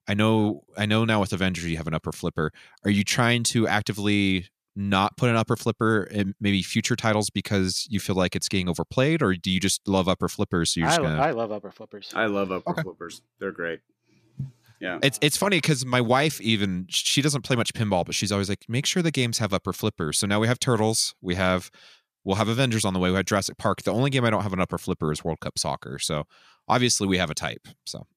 I know I know now with Avengers you have an upper flipper. Are you trying to actively not put an upper flipper in maybe future titles because you feel like it's getting overplayed, or do you just love upper flippers? So you're I just lo- gonna... I love upper flippers. I love upper okay. flippers. They're great. Yeah. It's, it's funny because my wife even she doesn't play much pinball, but she's always like, make sure the games have upper flippers. So now we have turtles, we have, we'll have Avengers on the way. We have Jurassic Park. The only game I don't have an upper flipper is World Cup Soccer. So obviously we have a type. So